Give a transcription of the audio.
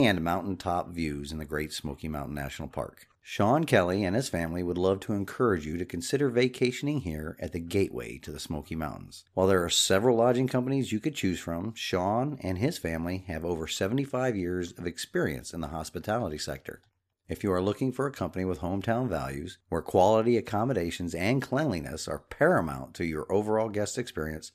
mountaintop views in the Great Smoky Mountain National Park. Sean Kelly and his family would love to encourage you to consider vacationing here at the Gateway to the Smoky Mountains. While there are several lodging companies you could choose from, Sean and his family have over 75 years of experience in the hospitality sector. If you are looking for a company with hometown values, where quality accommodations and cleanliness are paramount to your overall guest experience,